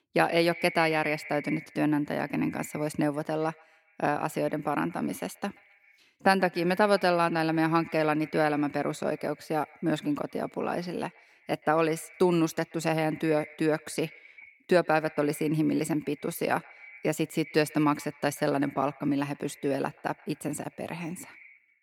Ja ei ole ketään järjestäytynyt työnantajaa, kenen kanssa voisi neuvotella asioiden parantamisesta. Tämän takia me tavoitellaan näillä meidän hankkeilla niin työelämän perusoikeuksia myöskin kotiapulaisille, että olisi tunnustettu se heidän työ, työksi – työpäivät olisi inhimillisen pituisia ja sitten siitä työstä maksettaisiin sellainen palkka, millä he pystyvät elättämään itsensä ja perheensä.